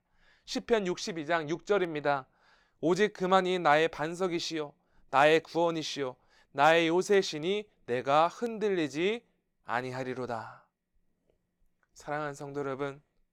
10편 62장 6절입니다 오직 그만이 나의 반석이시오 나의 구원이시오 나의 요새이시니 내가 흔들리지 아니하리로다 사랑하는 성도 여러분